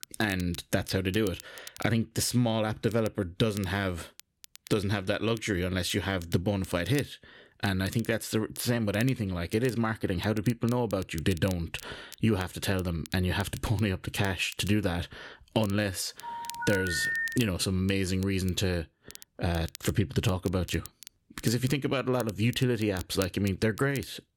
and that's how to do it. I think the small app developer doesn't have doesn't have that luxury unless you have the bona fide hit and i think that's the same with anything like it is marketing how do people know about you they don't you have to tell them and you have to pony up the cash to do that unless there's you know some amazing reason to uh, for people to talk about you because if you think about a lot of utility apps like i mean they're great